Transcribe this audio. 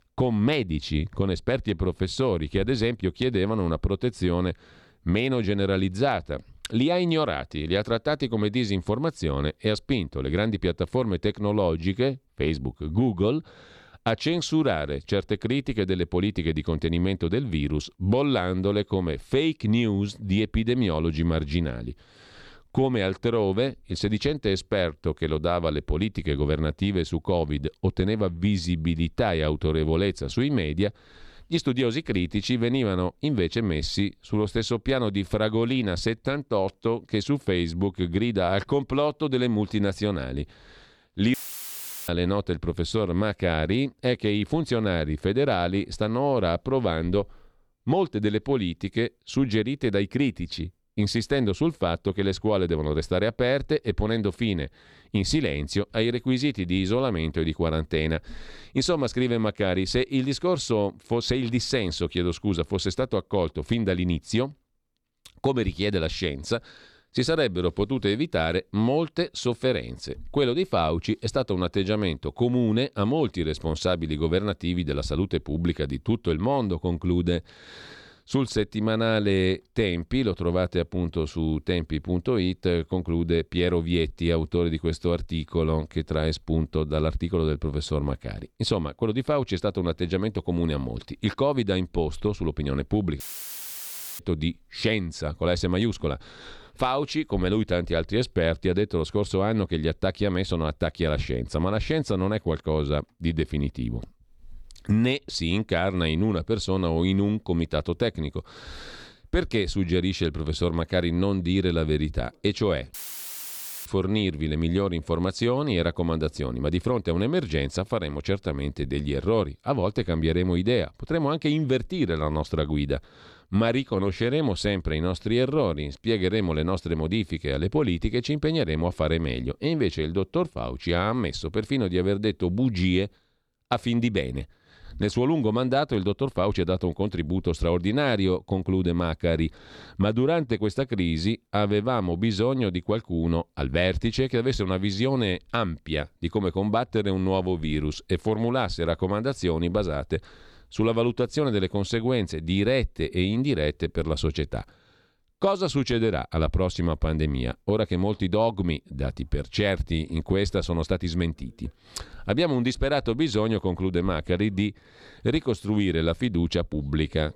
con medici, con esperti e professori che ad esempio chiedevano una protezione meno generalizzata. Li ha ignorati, li ha trattati come disinformazione e ha spinto le grandi piattaforme tecnologiche, Facebook, Google, a censurare certe critiche delle politiche di contenimento del virus, bollandole come fake news di epidemiologi marginali. Come altrove, il sedicente esperto che lodava le politiche governative su Covid otteneva visibilità e autorevolezza sui media, gli studiosi critici venivano invece messi sullo stesso piano di fragolina 78 che su Facebook grida al complotto delle multinazionali. L'ironia finale, nota il professor Macari, è che i funzionari federali stanno ora approvando molte delle politiche suggerite dai critici insistendo sul fatto che le scuole devono restare aperte e ponendo fine in silenzio ai requisiti di isolamento e di quarantena. Insomma, scrive Maccari, se il, discorso fosse il dissenso chiedo scusa, fosse stato accolto fin dall'inizio, come richiede la scienza, si sarebbero potute evitare molte sofferenze. Quello di Fauci è stato un atteggiamento comune a molti responsabili governativi della salute pubblica di tutto il mondo, conclude. Sul settimanale Tempi, lo trovate appunto su tempi.it, conclude Piero Vietti, autore di questo articolo che trae spunto dall'articolo del professor Macari. Insomma, quello di Fauci è stato un atteggiamento comune a molti. Il Covid ha imposto sull'opinione pubblica concetto di scienza, con la S maiuscola. Fauci, come lui e tanti altri esperti, ha detto lo scorso anno che gli attacchi a me sono attacchi alla scienza, ma la scienza non è qualcosa di definitivo né si incarna in una persona o in un comitato tecnico. Perché suggerisce il professor Macari non dire la verità? E cioè, fornirvi le migliori informazioni e raccomandazioni, ma di fronte a un'emergenza faremo certamente degli errori, a volte cambieremo idea, potremo anche invertire la nostra guida, ma riconosceremo sempre i nostri errori, spiegheremo le nostre modifiche alle politiche e ci impegneremo a fare meglio. E invece il dottor Fauci ha ammesso, perfino di aver detto bugie, a fin di bene. Nel suo lungo mandato il dottor Fauci ha dato un contributo straordinario, conclude Macari, ma durante questa crisi avevamo bisogno di qualcuno al vertice che avesse una visione ampia di come combattere un nuovo virus e formulasse raccomandazioni basate sulla valutazione delle conseguenze dirette e indirette per la società. Cosa succederà alla prossima pandemia, ora che molti dogmi, dati per certi, in questa sono stati smentiti? Abbiamo un disperato bisogno, conclude Macari, di ricostruire la fiducia pubblica.